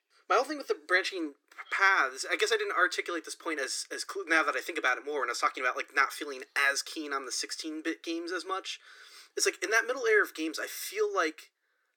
my whole thing with the branching paths i guess i didn't articulate this point as, as cl- now that i think about it more when i was talking about like not feeling as keen on the 16-bit games as much it's like in that middle era of games i feel like